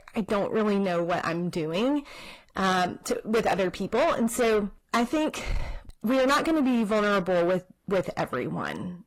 i don't really know what i'm doing um, to, with other people and so i think we are not going to be vulnerable with With everyone.